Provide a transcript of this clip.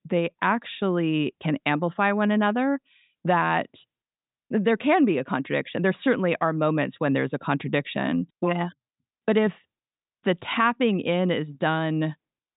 they actually can amplify one another, that there can be a contradiction. There certainly are moments when there's a contradiction. Yeah. But if the tapping in is done